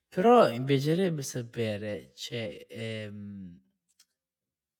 però mi piacerebbe sapere, cioè, ehm,